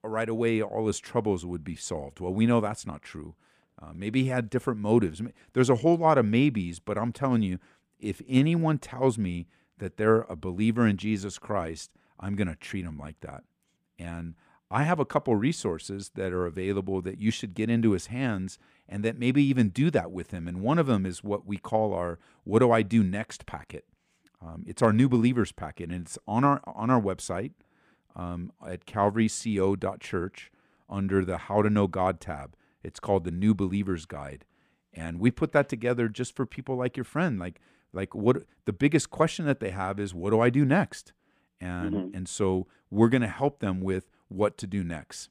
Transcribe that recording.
right away all his troubles would be solved. Well, we know that's not true. Uh, maybe he had different motives. There's a whole lot of maybes. But I'm telling you, if anyone tells me. That they're a believer in Jesus Christ, I'm gonna treat them like that. And I have a couple resources that are available that you should get into his hands and that maybe even do that with him. And one of them is what we call our what do I do next packet. Um, it's our new believers packet, and it's on our on our website um at CalvaryCo.church under the How to Know God tab. It's called the New Believers Guide. And we put that together just for people like your friend. Like like what? The biggest question that they have is, "What do I do next?" And mm-hmm. and so we're going to help them with what to do next.